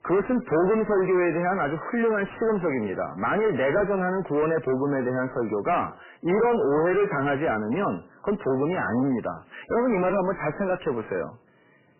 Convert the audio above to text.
그것은 복음 설교에 대한 아주 훌륭한 시금석입니다. 만일 내가 전하는 구원의 복음에 대한 설교가 이런 오해를 당하지 않으면 그건 복음이 아닙니다. 여러분 이 말을 한번 잘 생각해 보세요.